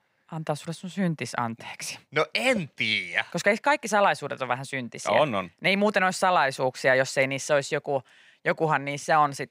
antaa sulle sun syntis anteeksi. No en tiedä. Koska kaikki salaisuudet on vähän syntisiä. No on, on. Ne ei muuten olisi salaisuuksia, jos ei niissä olisi joku, jokuhan niissä on